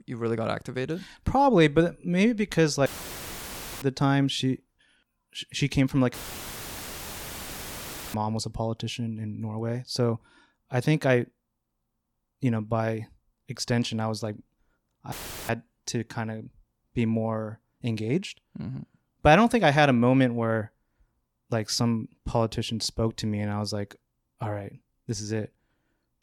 you really got activated probably but maybe because like at the time she she came from like mom was a politician in norway so I think I, you know, by extension, I was like, had to kind of be more engaged, mm-hmm. but I don't think I had a moment where, like, some politician spoke to me and I was like, "All right, this is it."